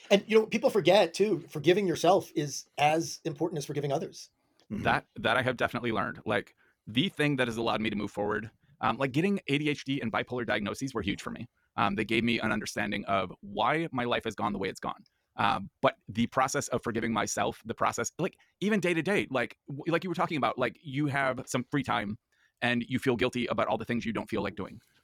And you know, people forget too. Forgiving yourself is as important as forgiving others. Mm-hmm. That that I have definitely learned. Like the thing that has allowed me to move forward, um, like getting ADHD and bipolar diagnoses were huge for me. Um, they gave me an understanding of why my life has gone the way it's gone. Um, but the process of forgiving myself, the process, like. Even day to day, like like you were talking about, like you have some free time and you feel guilty about all the things you don't feel like doing.